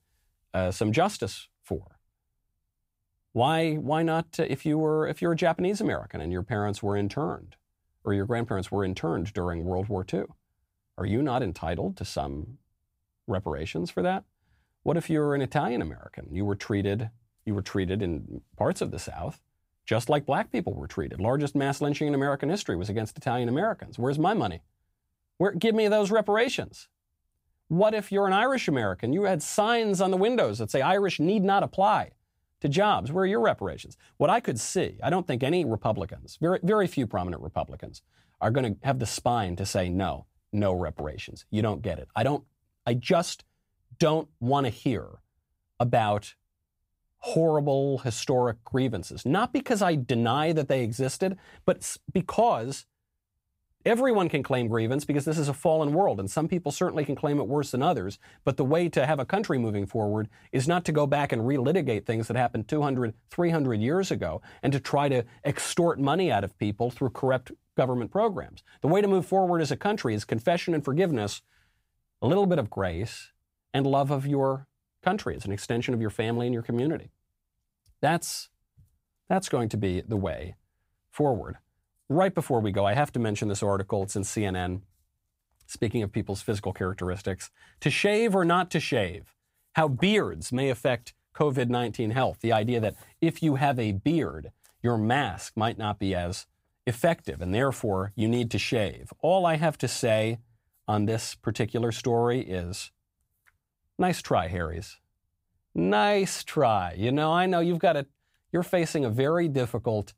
uh, some justice for? Why? Why not? If you were, if you're a Japanese American and your parents were interned, or your grandparents were interned during World War II, are you not entitled to some reparations for that? What if you're an Italian American? You were treated, you were treated in parts of the South, just like black people were treated. Largest mass lynching in American history was against Italian Americans. Where's my money? Where, give me those reparations. What if you're an Irish American? You had signs on the windows that say Irish need not apply to jobs where are your reparations what i could see i don't think any republicans very very few prominent republicans are going to have the spine to say no no reparations you don't get it i don't i just don't want to hear about horrible historic grievances not because i deny that they existed but because Everyone can claim grievance because this is a fallen world, and some people certainly can claim it worse than others. But the way to have a country moving forward is not to go back and relitigate things that happened 200, 300 years ago, and to try to extort money out of people through corrupt government programs. The way to move forward as a country is confession and forgiveness, a little bit of grace, and love of your country. It's an extension of your family and your community. That's that's going to be the way forward right before we go, i have to mention this article. it's in cnn. speaking of people's physical characteristics, to shave or not to shave, how beards may affect covid-19 health. the idea that if you have a beard, your mask might not be as effective and therefore you need to shave. all i have to say on this particular story is, nice try, harry's. nice try. you know, i know you've got a, you're facing a very difficult